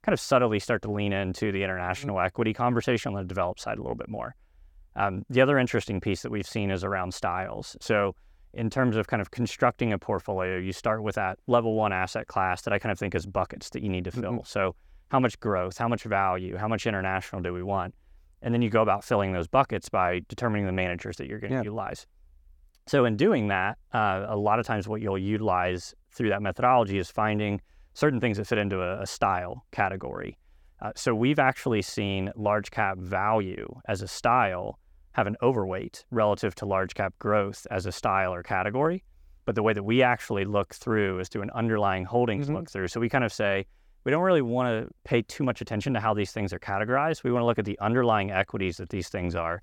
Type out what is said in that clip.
kind of subtly start to lean into the international mm-hmm. equity conversation on the developed side a little bit more. Um, the other interesting piece that we've seen is around styles. So in terms of kind of constructing a portfolio, you start with that level one asset class that I kind of think is buckets that you need to fill. Mm-hmm. So how much growth? How much value? How much international do we want? And then you go about filling those buckets by determining the managers that you're going yeah. to utilize. So, in doing that, uh, a lot of times what you'll utilize through that methodology is finding certain things that fit into a, a style category. Uh, so, we've actually seen large cap value as a style have an overweight relative to large cap growth as a style or category. But the way that we actually look through is through an underlying holdings mm-hmm. look through. So, we kind of say, we don't really want to pay too much attention to how these things are categorized. We want to look at the underlying equities that these things are.